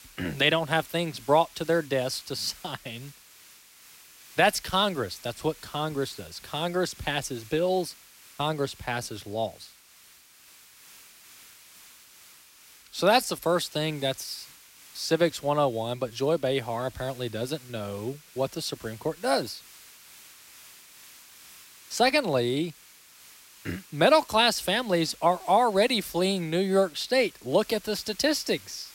They don't have things brought to their desks to sign. That's Congress. That's what Congress does. Congress passes bills, Congress passes laws. So that's the first thing that's Civics 101. But Joy Behar apparently doesn't know what the Supreme Court does. Secondly, middle class families are already fleeing New York State. Look at the statistics.